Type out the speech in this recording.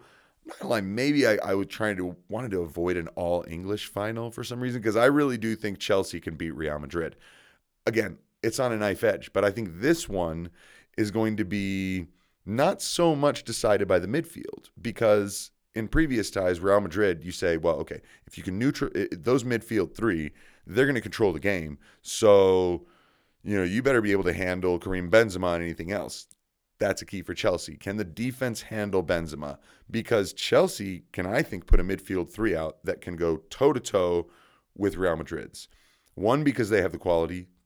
I'm not gonna lie, maybe i, I was trying to wanted to avoid an all-english final for some reason because i really do think chelsea can beat real madrid again it's on a knife edge but i think this one is going to be not so much decided by the midfield because in previous ties real madrid you say well okay if you can neutral it, those midfield three they're going to control the game. So, you know, you better be able to handle Karim Benzema and anything else. That's a key for Chelsea. Can the defense handle Benzema? Because Chelsea, can I think put a midfield 3 out that can go toe to toe with Real Madrid's. One because they have the quality,